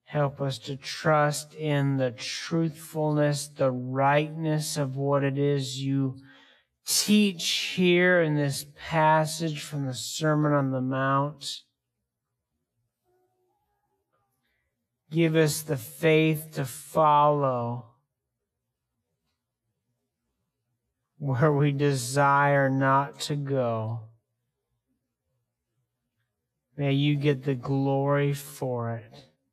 Help us to trust in the truthfulness, the rightness of what it is you teach here in this passage from the Sermon on the Mount. Give us the faith to follow where we desire not to go may you get the glory for it